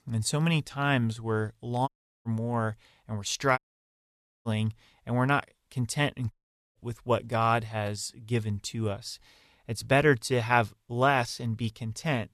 And so many times we're longing for more and we're striving toiling and we're not content and quiet with what God has given to us. It's better to have less and be